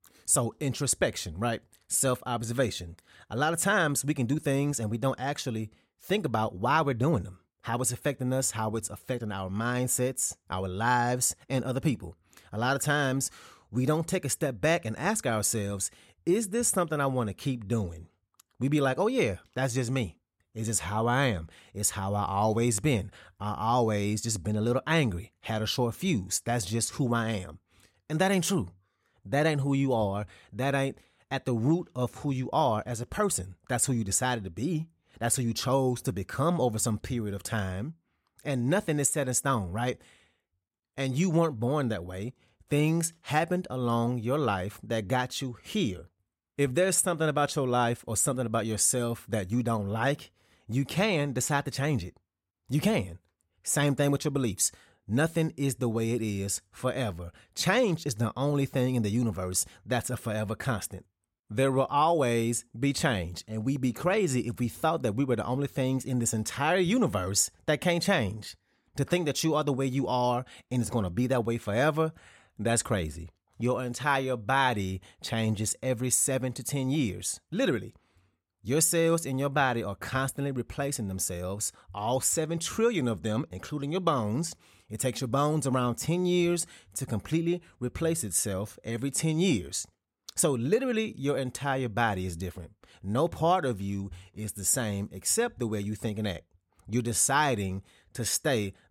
so introspection, right? Self observation. A lot of times we can do things and we don't actually think about why we're doing them, how it's affecting us, how it's affecting our mindsets, our lives, and other people. A lot of times we don't take a step back and ask ourselves, "Is this something I want to keep doing?" We be like, "Oh yeah, that's just me. It's just how I am. It's how I always been. I always just been a little angry, had a short fuse. That's just who I am," and that ain't true. That ain't who you are. That ain't at the root of who you are as a person. That's who you decided to be. That's who you chose to become over some period of time. And nothing is set in stone, right? And you weren't born that way. Things happened along your life that got you here. If there's something about your life or something about yourself that you don't like, you can decide to change it. You can. Same thing with your beliefs. Nothing is the way it is forever. Change is the only thing in the universe that's a forever constant. There will always be change, and we'd be crazy if we thought that we were the only things in this entire universe that can't change. To think that you are the way you are and it's going to be that way forever, that's crazy. Your entire body changes every seven to ten years, literally. Your cells in your body are constantly replacing themselves. All seven trillion of them, including your bones. It takes your bones around ten years to completely replace itself. Every ten years, so literally your entire body is different. No part of you is the same, except the way you think and act. You're deciding to stay